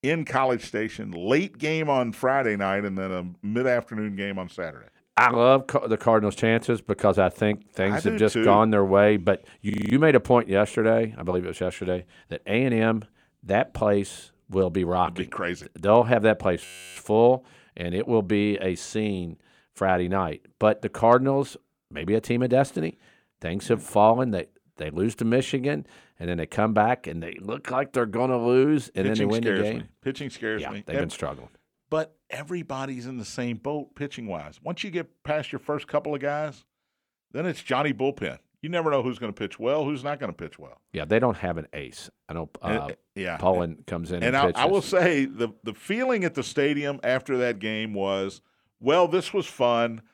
in college station late game on friday night and then a mid-afternoon game on saturday. i love the cardinals chances because i think things I have just too. gone their way but you made a point yesterday i believe it was yesterday that a&m that place will be rocky crazy. they'll have that place full and it will be a scene friday night but the cardinals maybe a team of destiny things have fallen they. They lose to Michigan, and then they come back, and they look like they're going to lose, and pitching then they win the game. Me. Pitching scares yeah, they've me. They've been and, struggling, but everybody's in the same boat pitching wise. Once you get past your first couple of guys, then it's Johnny bullpen. You never know who's going to pitch well, who's not going to pitch well. Yeah, they don't have an ace. I know. Uh, yeah, Paulin and, comes in, and, and I will say the, the feeling at the stadium after that game was, well, this was fun.